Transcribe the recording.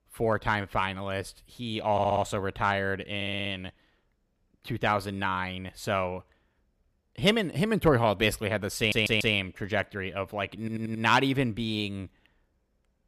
four time finalist. He also retired in 2009. So. Him and him and Tory Hall basically had the same trajectory of like not even being